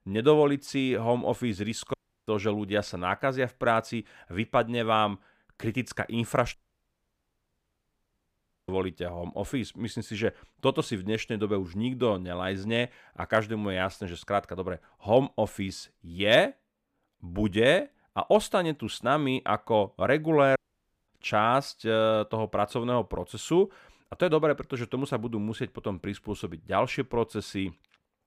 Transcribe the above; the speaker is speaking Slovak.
nedovoliť si home office riskovať to, že ľudia sa nákazia v práci, vypadne vám kritická infraštruktúra nedovolíte home office. Myslím si, že toto si v dnešnej dobe už nikto nelajzne a každému je jasné, že zkrátka dobre, home office je, bude a ostane tu s nami ako regulérna časť toho pracovného procesu a to je dobré, pretože tomu sa budú musieť potom prispôsobiť ďalšie procesy,